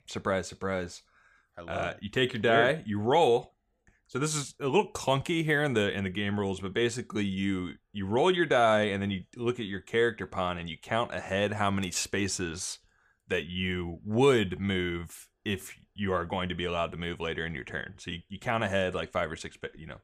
Surprise, surprise. I love uh, it. You take your die. Weird. You roll. So this is a little clunky here in the in the game rules but basically you you roll your die and then you look at your character pawn and you count ahead how many spaces that you would move if you are going to be allowed to move later in your turn. So you, you count ahead like 5 or 6, you know,